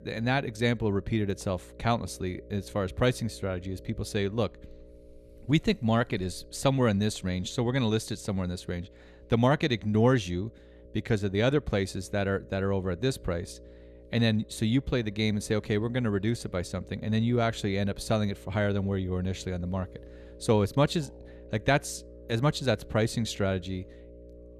and that example repeated itself countlessly as far as pricing strategy as people say, look, we think market is somewhere in this range, so we're going to list it somewhere in this range. The market ignores you because of the other places that are that are over at this price. And then, so you play the game and say, okay, we're going to reduce it by something, and then you actually end up selling it for higher than where you were initially on the market. So as much as, like that's as much as that's pricing strategy.